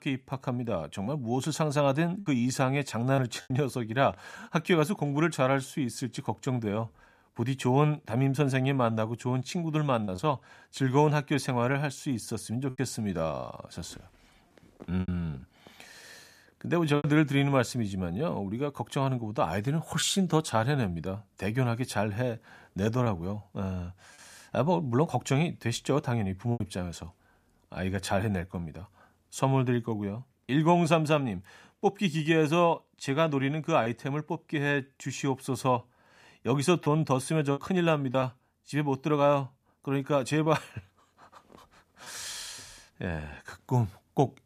입학합니다. 정말 무엇을 상상하든 그 이상의 장난을 치는 녀석이라 학교에 가서 공부를 잘할 수 있을지 걱정돼요. 부디 좋은 담임선생님 만나고 좋은 친구들 만나서 즐거운 학교 생활을 할수 있었으면 좋겠습니다. 졌어요. 그런데 음. 제가 늘 드리는 말씀이지만요. 우리가 걱정하는 것보다 아이들은 훨씬 더 잘해냅니다. 대견하게 잘해내더라고요. 아. 아, 뭐 물론 걱정이 되시죠. 당연히 부모 입장에서 아이가 잘 해낼 겁니다. 선물 드릴 거고요. 1 0 3 3님 뽑기 기계에서 제가 노리는 그 아이템을 뽑게 해 주시옵소서. 여기서 돈더 쓰면 저 큰일납니다. 집에 못 들어가요. 그러니까 제발 예, 네, 그꿈꼭